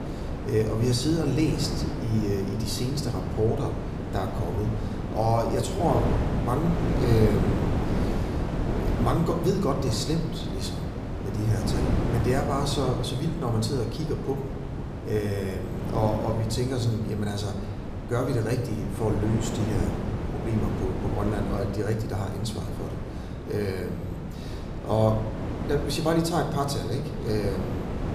Og vi har siddet og læst i, i de seneste rapporter, der er kommet. Og jeg tror, mange, øh, mange go- ved godt, det er slemt ligesom med de her tal. Men det er bare så, så vildt, når man sidder og kigger på dem. Øh, og, og vi tænker sådan, jamen altså, gør vi det rigtigt for at løse de her problemer på, på Grønland? og det er rigtigt, der har ansvaret for det. Øh, og ja, hvis jeg bare lige tager et par tal, ikke. Øh,